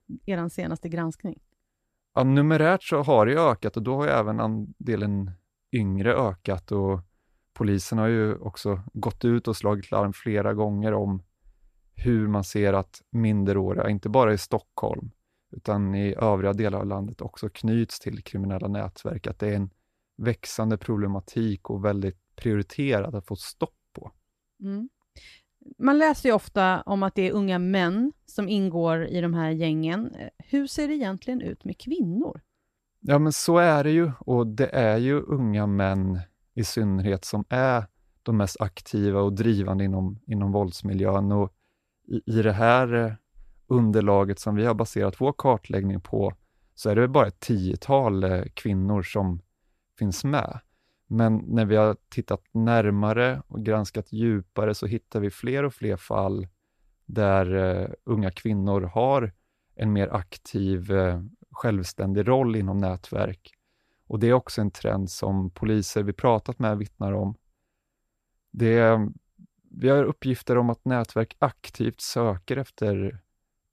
er senaste granskning? Ja, så har det ökat, och då har även andelen yngre ökat, och polisen har ju också gått ut och slagit larm flera gånger om hur man ser att minderåriga, inte bara i Stockholm, utan i övriga delar av landet också knyts till kriminella nätverk, att det är en växande problematik och väldigt prioriterad att få stopp på. Mm. Man läser ju ofta om att det är unga män, som ingår i de här gängen. Hur ser det egentligen ut med kvinnor? Ja, men så är det ju och det är ju unga män i synnerhet, som är de mest aktiva och drivande inom, inom våldsmiljön och i, i det här underlaget som vi har baserat vår kartläggning på, så är det bara ett tiotal kvinnor som finns med. Men när vi har tittat närmare och granskat djupare, så hittar vi fler och fler fall där uh, unga kvinnor har en mer aktiv, uh, självständig roll inom nätverk. Och det är också en trend som poliser vi pratat med vittnar om. Det är, vi har uppgifter om att nätverk aktivt söker efter